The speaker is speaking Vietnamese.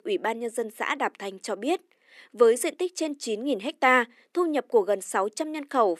Ủy ban nhân dân xã Đạp Thanh cho biết, với diện tích trên 9.000 ha, thu nhập của gần 600 nhân khẩu